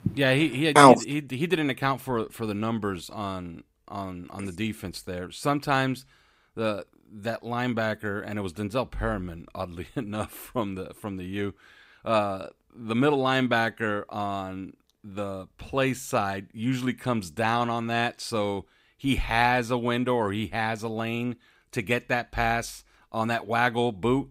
Yeah, he he oh. he, he, he didn't account for for the numbers on on on the defense there. Sometimes the that linebacker and it was Denzel Perriman, oddly enough from the from the U, uh, the middle linebacker on the play side usually comes down on that, so he has a window or he has a lane to get that pass on that waggle boot